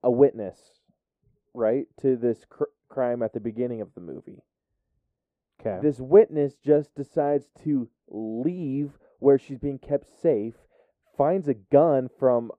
a witness, right? To this. Cr- Crime at the beginning of the movie. Okay. This witness just decides to leave where she's being kept safe, finds a gun from